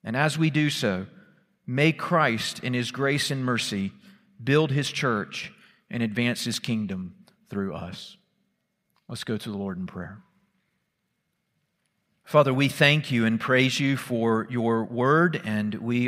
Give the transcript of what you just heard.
And as we do so, may Christ, in his grace and mercy, build his church and advance his kingdom through us. Let's go to the Lord in prayer. Father, we thank you and praise you for your word, and we